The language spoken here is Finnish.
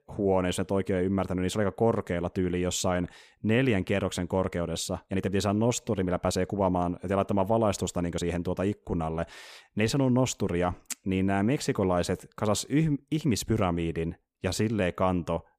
huone, jos oikein ymmärtänyt, niin se oli aika korkealla tyyli jossain neljän kerroksen korkeudessa, ja niitä piti saada nosturi, millä pääsee kuvaamaan ja laittamaan valaistusta niin siihen tuota ikkunalle. Ne ei nosturia, niin nämä meksikolaiset kasas ihmispyramiidin ja sille kanto